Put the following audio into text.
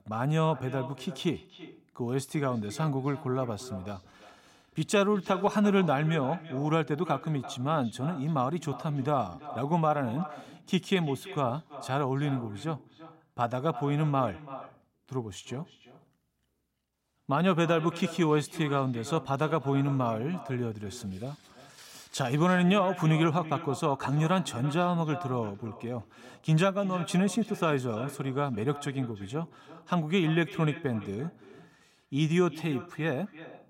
마녀 배달부 키키. 그 OST 가운데서 한 곡을 골라봤습니다. 빗자루를 타고 하늘을 날며 우울할 때도 가끔 있지만 저는 이 마을이 좋답니다. 라고 말하는 키키의 모습과 잘 어울리는 곡이죠. 바다가 보이는 마을. 들어보시죠. 마녀 배달부 키키OST 가운데서 바다가 보이는 마을 들려드렸습니다. 자, 이번에는요. 분위기를 확 바꿔서 강렬한 전자음악을 들어볼게요. 긴장감 넘치는 신토사이저 소리가 매력적인 곡이죠. 한국의 일렉트로닉 밴드, 이디오 테이프의